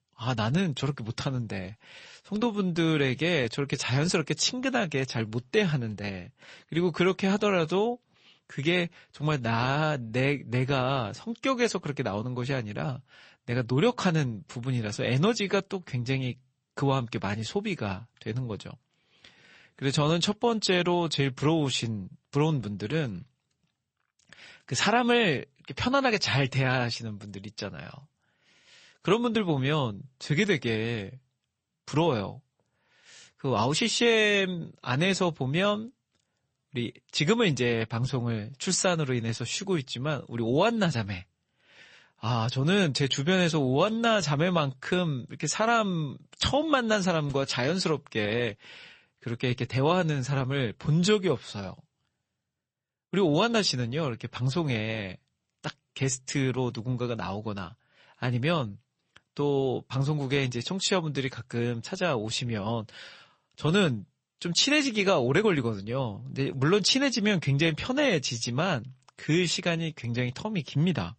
아 나는 저렇게 못하는데 성도분들에게 저렇게 자연스럽게 친근하게 잘못 대하는데 그리고 그렇게 하더라도 그게 정말 나내 내가 성격에서 그렇게 나오는 것이 아니라 내가 노력하는 부분이라서 에너지가 또 굉장히 그와 함께 많이 소비가 되는 거죠. 그래서 저는 첫 번째로 제일 부러우신 부러운 분들은 그 사람을 이렇게 편안하게 잘 대하시는 분들 있잖아요. 그런 분들 보면 되게 되게 부러워요. 그 아우씨씨엠 안에서 보면. 우리, 지금은 이제 방송을 출산으로 인해서 쉬고 있지만, 우리 오한나 자매. 아, 저는 제 주변에서 오한나 자매만큼 이렇게 사람, 처음 만난 사람과 자연스럽게 그렇게 이렇게 대화하는 사람을 본 적이 없어요. 우리 오한나 씨는요, 이렇게 방송에 딱 게스트로 누군가가 나오거나 아니면 또 방송국에 이제 청취자분들이 가끔 찾아오시면 저는 좀 친해지기가 오래 걸리거든요. 근데 물론 친해지면 굉장히 편해지지만 그 시간이 굉장히 텀이 깁니다.